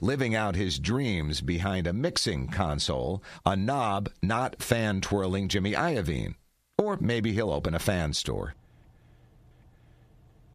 living out his dreams behind a mixing console, a knob not fan twirling Jimmy Iovine, or maybe he'll open a fan store